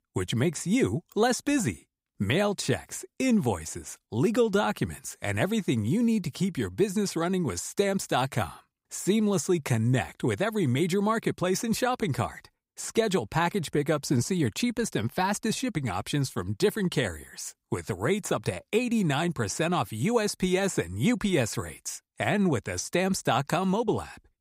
which makes you less busy. Mail checks, invoices, legal documents, and everything you need to keep your business running with Stamps.com seamlessly connect with every major marketplace and shopping cart. Schedule package pickups and see your cheapest and fastest shipping options from different carriers, with rates up to 89% off USPS and UPS rates. And with the Stamps.com mobile app,